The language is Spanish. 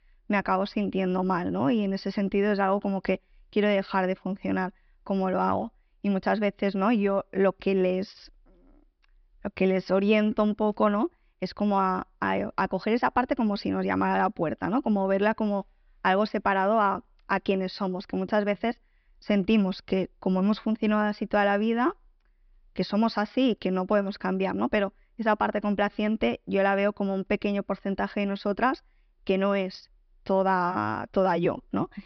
me acabo sintiendo mal. ¿no? Y en ese sentido es algo como que quiero dejar de funcionar como lo hago. Y muchas veces no yo lo que les, lo que les oriento un poco no es como a, a, a coger esa parte como si nos llamara a la puerta, no como verla como algo separado a, a quienes somos. Que muchas veces sentimos que como hemos funcionado así toda la vida, que somos así y que no podemos cambiar, ¿no? Pero esa parte complaciente yo la veo como un pequeño porcentaje de nosotras que no es toda, toda yo, ¿no?